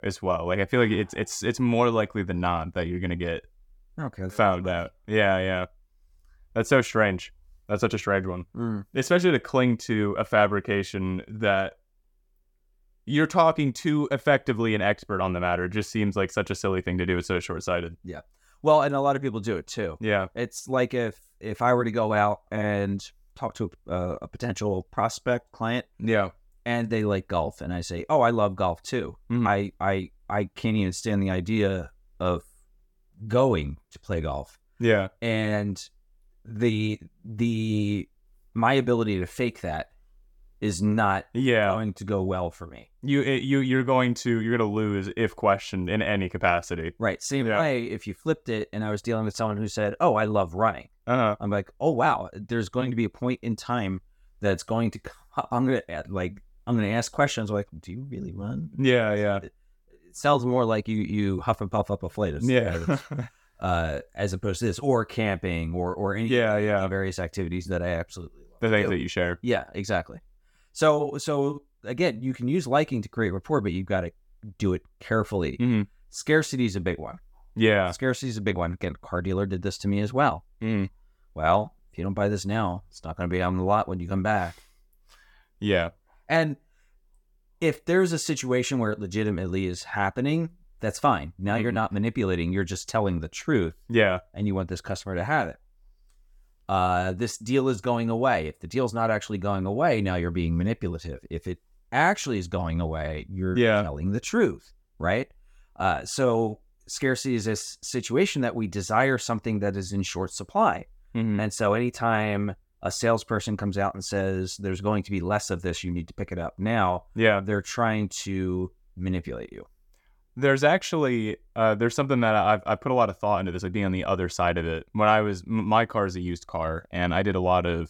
as well. Like, I feel like it's it's it's more likely than not that you're gonna get. Okay, that's found cool. that. Yeah, yeah. That's so strange. That's such a strange one. Mm. Especially to cling to a fabrication that you're talking to effectively an expert on the matter it just seems like such a silly thing to do, it's so short-sighted. Yeah. Well, and a lot of people do it too. Yeah. It's like if if I were to go out and talk to a, a potential prospect client, yeah, and they like golf and I say, "Oh, I love golf too." Mm. I I I can't even stand the idea of Going to play golf, yeah, and the the my ability to fake that is not yeah going to go well for me. You you you're going to you're going to lose if questioned in any capacity. Right, same yeah. way if you flipped it and I was dealing with someone who said, "Oh, I love running." Uh-huh. I'm like, "Oh wow, there's going to be a point in time that's going to I'm gonna like I'm gonna ask questions like, "Do you really run?" Yeah, yeah. So, it sounds more like you you huff and puff up a flatus, yeah, uh, as opposed to this or camping or or any yeah yeah any various activities that I absolutely love. the things that you share yeah exactly. So so again, you can use liking to create rapport, but you've got to do it carefully. Mm-hmm. Scarcity is a big one. Yeah, scarcity is a big one. Again, a car dealer did this to me as well. Mm. Well, if you don't buy this now, it's not going to be on the lot when you come back. Yeah, and. If there's a situation where it legitimately is happening, that's fine. Now mm-hmm. you're not manipulating, you're just telling the truth. Yeah. And you want this customer to have it. Uh, this deal is going away. If the deal's not actually going away, now you're being manipulative. If it actually is going away, you're yeah. telling the truth, right? Uh, so, scarcity is this situation that we desire something that is in short supply. Mm-hmm. And so, anytime. A salesperson comes out and says, "There's going to be less of this. You need to pick it up now." Yeah, they're trying to manipulate you. There's actually uh, there's something that I've, I've put a lot of thought into this, like being on the other side of it. When I was, my car is a used car, and I did a lot of